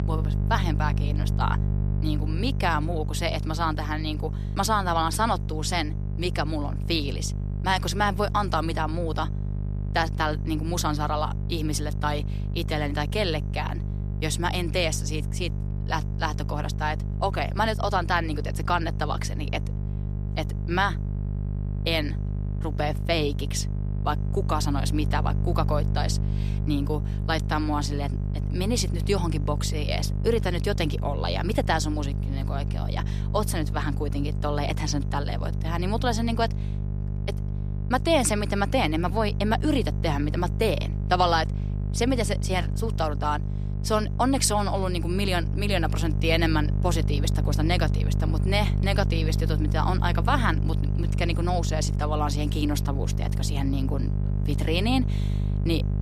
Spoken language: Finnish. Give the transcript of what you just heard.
voi voisi vähempää kiinnostaa niin ku, mikään muu kuin se, että mä saan tähän, niin ku, mä saan tavallaan sanottua sen, mikä mulla on fiilis. Mä en, mä en voi antaa mitään muuta tä, tällä niin musan ihmisille tai itselleni tai kellekään, jos mä en tee sitä siitä, lähtökohdasta, että okei, mä nyt otan tämän niin ku, te, se kannettavaksi, niin että että mä en rupee feikiksi, vaikka kuka sanoisi mitä, vaikka kuka koittaisi niin laittaa mua silleen, että, menisit nyt johonkin boksiin ees, yritän nyt jotenkin olla ja mitä tää sun musiikki oikein on ja oot sä nyt vähän kuitenkin tolleen, ethän sen nyt tälleen voi tehdä, niin mulla tulee se niin kuin, että, että Mä teen sen, mitä mä teen, en mä, voi, en mä yritä tehdä, mitä mä teen. Tavallaan, että se, miten se siihen suhtaudutaan, se on, onneksi se on ollut niin miljoon, miljoona prosenttia enemmän positiivista kuin sitä negatiivista, mutta ne negatiiviset jutut, mitä on aika vähän, mutta mitkä niin nousee tavallaan siihen kiinnostavuusti jotka siihen niin kuin vitriiniin, niin,